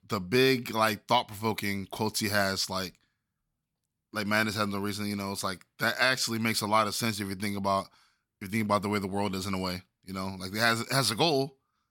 the big like thought-provoking quotes he has. Like, like madness has no reason. You know, it's like that actually makes a lot of sense if you think about if you think about the way the world is in a way. You know, like it has it has a goal.